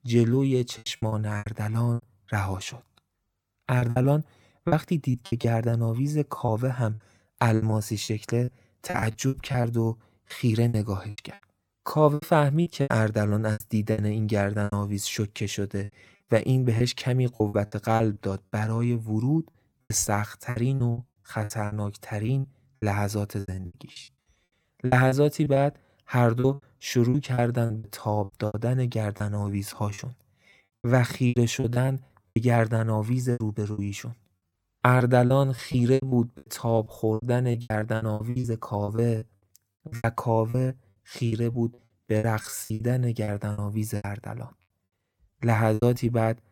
جلوی چشمان اردلان رها شد. اردلان وقتی دید که گردن آویز کاوه هم الماسی شکله تعجب کرد و خیره نگاهش کرد. کاوه فهمید که اردلان از دیدن این گردن آویز شکه شده و این بهش کمی قوت قلب داد برای ورود به سختترین و خطرناک ترین لحظات زندگیش لحظاتی بعد هر دو شروع کردند به تاب دادن گردن آویزهاشون و خیره شدن به گردن آویز روبرویشون اردلان خیره بود به تاب خوردن گردن آویز کاوه و کاوه خیره بود به رقصیدن گردن آویز اردلان لحظاتی بعد